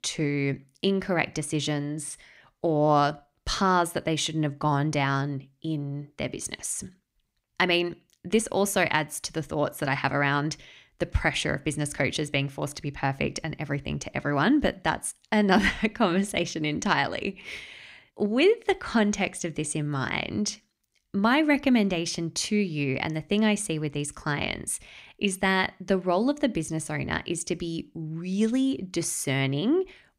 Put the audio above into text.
to incorrect decisions or Paths that they shouldn't have gone down in their business. I mean, this also adds to the thoughts that I have around the pressure of business coaches being forced to be perfect and everything to everyone. But that's another conversation entirely. With the context of this in mind, my recommendation to you and the thing I see with these clients is that the role of the business owner is to be really discerning.